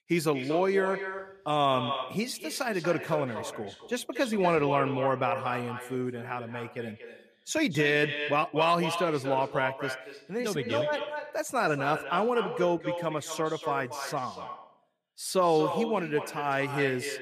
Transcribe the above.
He's a lawyer. Um, he's decided to go to culinary school just because he wanted to learn more about high end food and how to make it. And so he did. While while he studied his law practice, and then he no said, you know "What? That's not enough. I want to go become a certified som." So he wanted to tie his,